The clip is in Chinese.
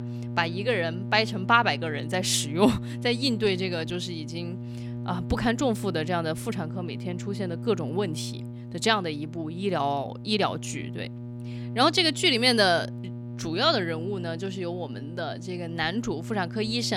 ，把一个人掰成八百个人在使用，在应对这个就是已经啊、呃、不堪重负的这样的妇产科每天出现的各种问题的这样的一部医疗医疗剧。对，然后这个剧里面的。主要的人物呢，就是有我们的这个男主妇产科医